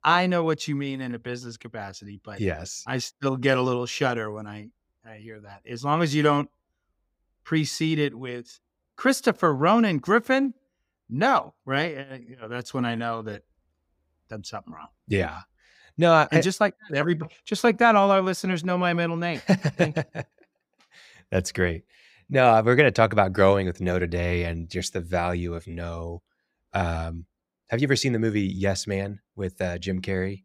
i know what you mean in a business capacity but yes i still get a little shudder when i, I hear that as long as you don't precede it with christopher ronan griffin no right and, you know, that's when i know that I've done something wrong yeah no I, and just like that, everybody just like that all our listeners know my middle name I think. that's great no we're going to talk about growing with no today and just the value of no um, have you ever seen the movie yes man with uh, jim carrey